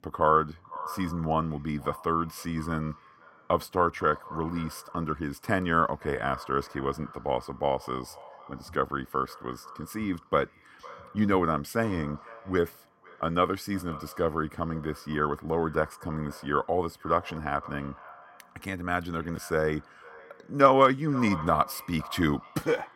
picard season one will be the third season of star trek released under his tenure okay asterisk he wasn't the boss of bosses when discovery first was conceived but you know what i'm saying with Another season of Discovery coming this year with lower decks coming this year, all this production happening. I can't imagine they're going to say, Noah, uh, you need not speak to